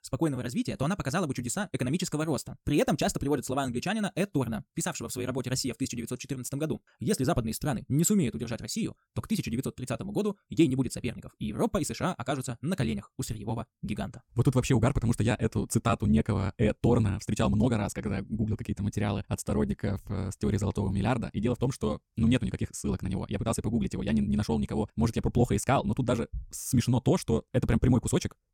спокойного развития, то она показала бы чудеса экономического роста. При этом часто приводят слова англичанина Э. Торна, писавшего в своей работе «Россия» в 1914 году. Если западные страны не сумеют удержать Россию, то к 1930 году ей не будет соперников, и Европа и США окажутся на коленях у сырьевого гиганта. Вот тут вообще угар, потому что я эту цитату некого Э. Торна встречал много раз, когда гуглил какие-то материалы от сторонников с теории золотого миллиарда. И дело в том, что ну нету никаких ссылок на него. Я пытался погуглить его, я не не нашел никого. Может я плохо искал, но тут даже смешно то, что это прям прямой кусочек